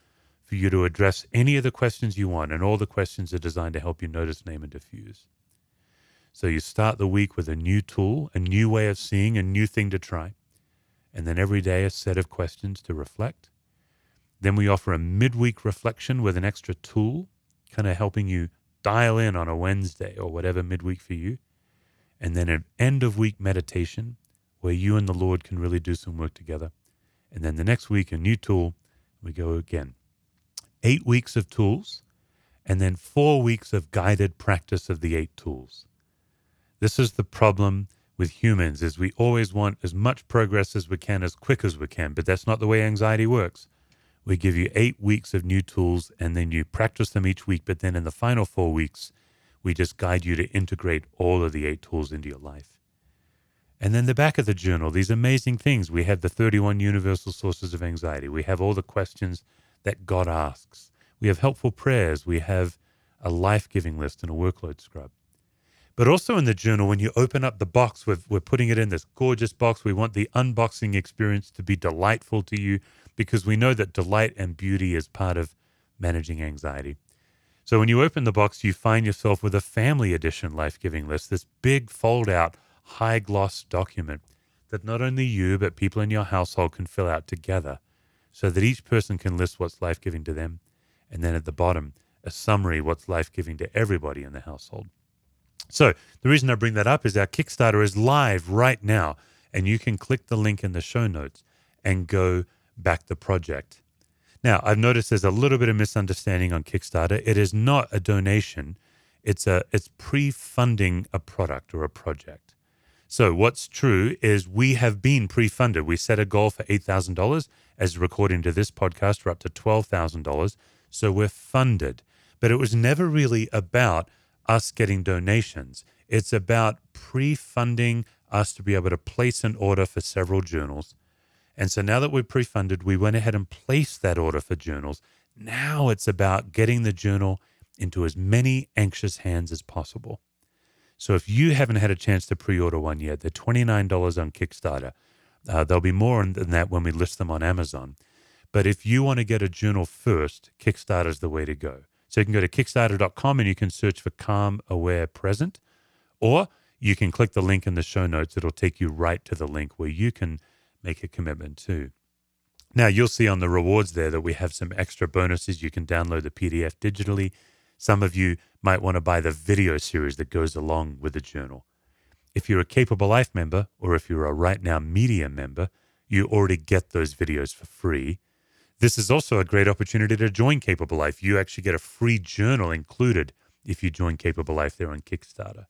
you to address any of the questions you want and all the questions are designed to help you notice, name and diffuse. So you start the week with a new tool, a new way of seeing, a new thing to try. And then every day a set of questions to reflect. Then we offer a midweek reflection with an extra tool kind of helping you dial in on a Wednesday or whatever midweek for you. And then an end of week meditation where you and the Lord can really do some work together. And then the next week a new tool we go again eight weeks of tools and then four weeks of guided practice of the eight tools this is the problem with humans is we always want as much progress as we can as quick as we can but that's not the way anxiety works we give you eight weeks of new tools and then you practice them each week but then in the final four weeks we just guide you to integrate all of the eight tools into your life and then the back of the journal these amazing things we have the 31 universal sources of anxiety we have all the questions that God asks. We have helpful prayers. We have a life giving list and a workload scrub. But also in the journal, when you open up the box, we're putting it in this gorgeous box. We want the unboxing experience to be delightful to you because we know that delight and beauty is part of managing anxiety. So when you open the box, you find yourself with a family edition life giving list, this big fold out, high gloss document that not only you, but people in your household can fill out together so that each person can list what's life-giving to them and then at the bottom a summary of what's life-giving to everybody in the household so the reason i bring that up is our kickstarter is live right now and you can click the link in the show notes and go back the project now i've noticed there's a little bit of misunderstanding on kickstarter it is not a donation it's a it's pre-funding a product or a project so what's true is we have been pre-funded we set a goal for $8000 as recording to this podcast for up to twelve thousand dollars, so we're funded. But it was never really about us getting donations. It's about pre-funding us to be able to place an order for several journals. And so now that we're pre-funded, we went ahead and placed that order for journals. Now it's about getting the journal into as many anxious hands as possible. So if you haven't had a chance to pre-order one yet, they're twenty nine dollars on Kickstarter. Uh, there'll be more than that when we list them on Amazon. But if you want to get a journal first, Kickstarter is the way to go. So you can go to kickstarter.com and you can search for Calm Aware Present, or you can click the link in the show notes. It'll take you right to the link where you can make a commitment too. Now you'll see on the rewards there that we have some extra bonuses. You can download the PDF digitally. Some of you might want to buy the video series that goes along with the journal. If you're a Capable Life member or if you're a Right Now Media member, you already get those videos for free. This is also a great opportunity to join Capable Life. You actually get a free journal included if you join Capable Life there on Kickstarter.